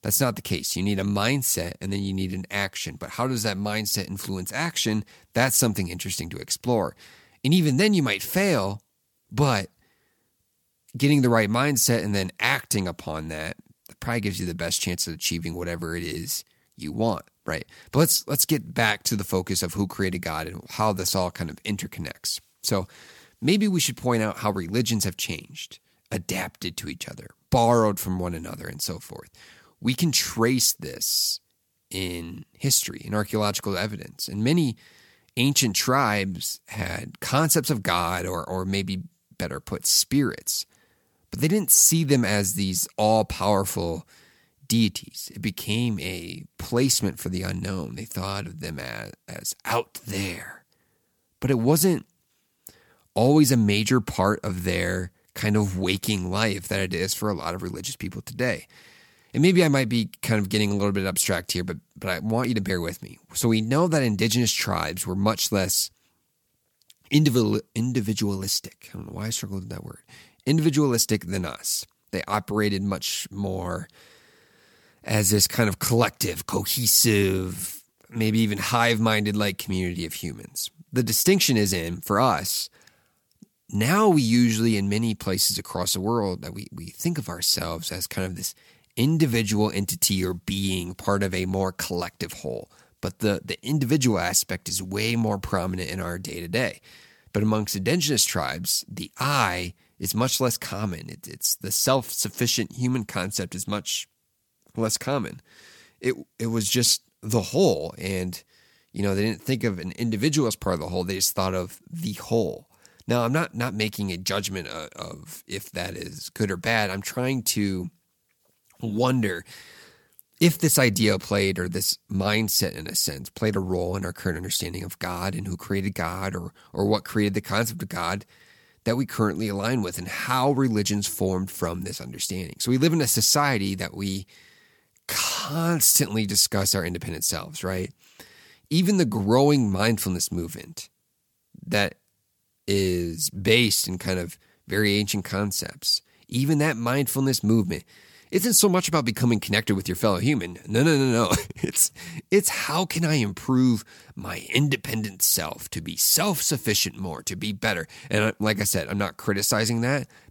that's not the case. You need a mindset and then you need an action. But how does that mindset influence action? That's something interesting to explore. And even then you might fail. But getting the right mindset and then acting upon that, that probably gives you the best chance of achieving whatever it is you want, right? But let's, let's get back to the focus of who created God and how this all kind of interconnects. So maybe we should point out how religions have changed, adapted to each other, borrowed from one another, and so forth. We can trace this in history, in archaeological evidence. And many ancient tribes had concepts of God or, or maybe... Better put, spirits. But they didn't see them as these all powerful deities. It became a placement for the unknown. They thought of them as, as out there. But it wasn't always a major part of their kind of waking life that it is for a lot of religious people today. And maybe I might be kind of getting a little bit abstract here, but but I want you to bear with me. So we know that indigenous tribes were much less. Individualistic, I don't know why I struggled with that word. Individualistic than us. They operated much more as this kind of collective, cohesive, maybe even hive minded like community of humans. The distinction is in for us, now we usually in many places across the world that we think of ourselves as kind of this individual entity or being part of a more collective whole. But the, the individual aspect is way more prominent in our day to day. But amongst the indigenous tribes, the I is much less common. It, it's the self sufficient human concept is much less common. It it was just the whole, and you know they didn't think of an individual as part of the whole. They just thought of the whole. Now I'm not not making a judgment of, of if that is good or bad. I'm trying to wonder. If this idea played, or this mindset in a sense, played a role in our current understanding of God and who created God, or, or what created the concept of God that we currently align with, and how religions formed from this understanding. So, we live in a society that we constantly discuss our independent selves, right? Even the growing mindfulness movement that is based in kind of very ancient concepts, even that mindfulness movement. It isn't so much about becoming connected with your fellow human. No, no, no, no. It's it's how can I improve my independent self to be self-sufficient more to be better? And like I said, I'm not criticizing that